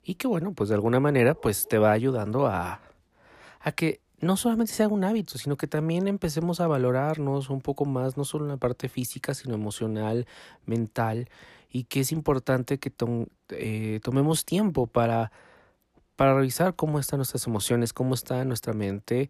y que bueno pues de alguna manera pues te va ayudando a a que no solamente sea un hábito sino que también empecemos a valorarnos un poco más no solo en la parte física sino emocional mental y que es importante que tom- eh, tomemos tiempo para para revisar cómo están nuestras emociones cómo está nuestra mente